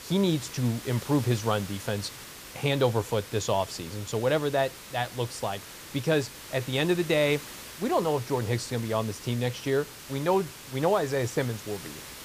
He needs to improve his run defense hand over foot this offseason so whatever that that looks like because at the end of the day we don't know if jordan hicks is going to be on this team next year we know we know isaiah simmons will be